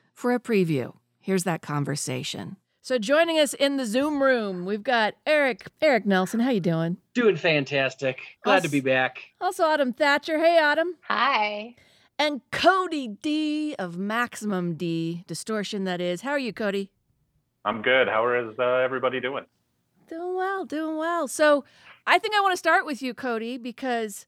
for a preview. Here's that conversation. So joining us in the Zoom room, we've got Eric, Eric Nelson. How you doing? Doing fantastic. Glad also, to be back. Also Adam Thatcher. Hey Adam. Hi. And Cody D of Maximum D Distortion that is. How are you Cody? I'm good. How is uh, everybody doing? Doing well, doing well. So I think I want to start with you Cody because